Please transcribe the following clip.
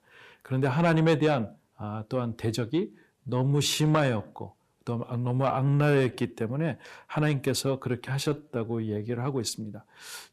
그런데 하나님에 대한 또한 대적이 너무 심하였고 또 너무 악랄했기 때문에 하나님께서 그렇게 하셨다고 얘기를 하고 있습니다